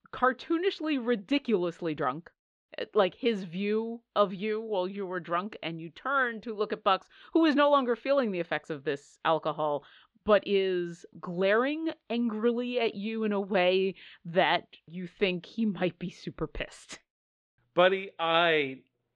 cartoonishly, ridiculously drunk, like his view of you while you were drunk, and you turn to look at Bucks, who is no longer feeling the effects of this alcohol, but is glaring angrily at you in a way that you think he might be super pissed. Buddy, I.